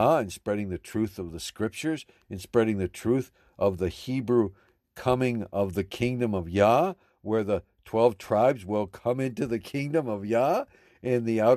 in spreading the truth of the scriptures, in spreading the truth of the Hebrew coming of the kingdom of Yah, where the 12 tribes will come into the kingdom of Yah. In the